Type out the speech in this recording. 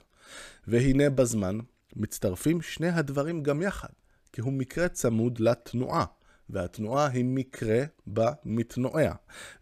והנה בזמן מצטרפים שני הדברים גם יחד, כי הוא מקרה צמוד לתנועה, והתנועה היא מקרה במתנועה,